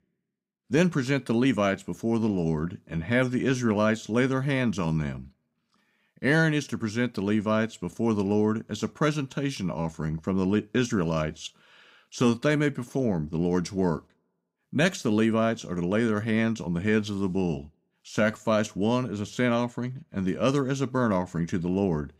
Then present the Levites before the Lord and have the Israelites lay their hands on them. Aaron is to present the Levites before the Lord as a presentation offering from the Le- Israelites so that they may perform the Lord's work. Next, the Levites are to lay their hands on the heads of the bull, sacrifice one as a sin offering and the other as a burnt offering to the Lord